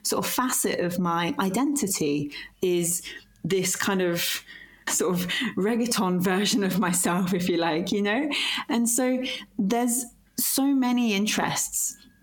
sort of facet of my identity is this kind of sort of reggaeton version of myself, if you like, you know? And so, there's so many interests.